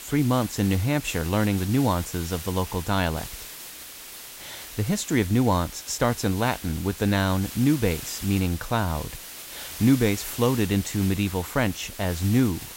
three months in New Hampshire learning the nuances of the local dialect. The history of nuance starts in Latin with the noun nubes, meaning cloud. Nubes floated into medieval French as nu,